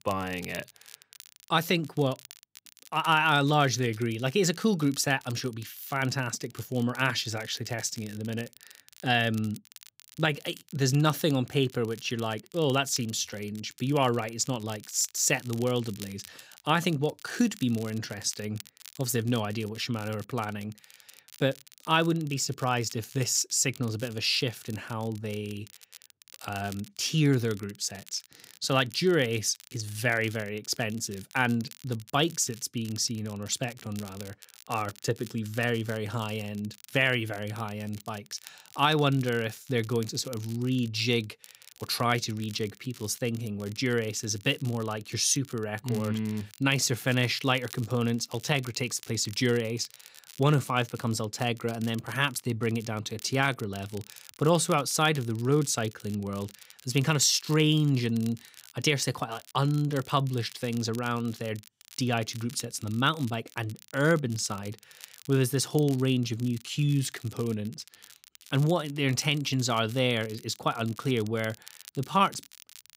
buying it I think what I, I largely agree, like it's a cool group set. I'm sure it'd be fantastic performer. Ash is actually testing it at the minute. Um Like, there's nothing on paper which you're like, oh, that seems strange, but you are right. It's not like set the world ablaze. I think what could be more interesting, obviously, I have no idea what Shimano are planning, but I wouldn't be surprised if this signals a bit of a shift in how they. Um, tier their group sets. So, like, Durace is very, very expensive. And the bikes it's being seen on, or Spec on rather, are typically very, very high end, very, very high end bikes. I wonder if they're going to sort of rejig or try to rejig people's thinking where Durace is a bit more like your super record mm. nicer finish, lighter components. Altegra takes the place of Durace. 105 becomes Altegra, and then perhaps they bring it down to a Tiagra level. But also outside of the road cycling world, there's been kind of strange and I dare say quite under like underpublished things around their DI2 group sets on the mountain bike and urban side, where there's this whole range of new cues components and what their intentions are there is, is quite unclear. Where the parts